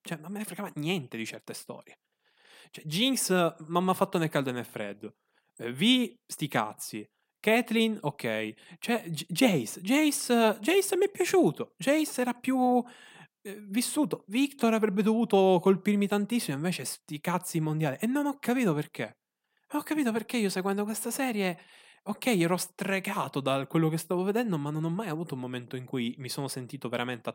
cioè, non me ne fregava niente di certe storie. Cioè, Jinx, mamma fatto nel caldo e nel freddo. V, sti cazzi. Kathleen, ok. Cioè, J- Jace, Jace, Jace, Jace mi è piaciuto. Jace era più. Vissuto, Victor avrebbe dovuto colpirmi tantissimo invece sti cazzi mondiali e non ho capito perché. Non ho capito perché io seguendo questa serie ok ero stregato da quello che stavo vedendo, ma non ho mai avuto un momento in cui mi sono sentito veramente